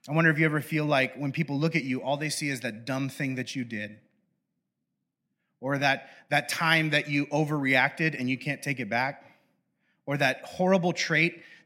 I wonder if you ever feel like when people look at you all they see is that dumb thing that you did or that that time that you overreacted and you can't take it back or that horrible trait